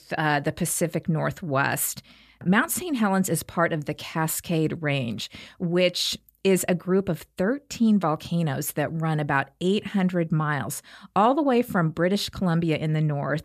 the Pacific Northwest, Mount St. Helens is part of the Cascade Range, which is a group of 13 volcanoes that run about 800 miles all the way from British Columbia in the